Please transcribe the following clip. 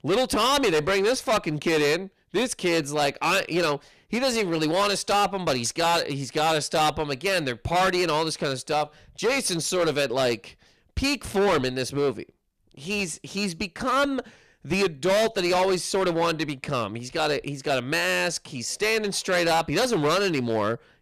little tommy they bring this fucking kid in this kid's like i you know he doesn't even really want to stop him but he's got he's got to stop him again they're partying all this kind of stuff jason's sort of at like peak form in this movie he's he's become the adult that he always sort of wanted to become he's got a he's got a mask he's standing straight up he doesn't run anymore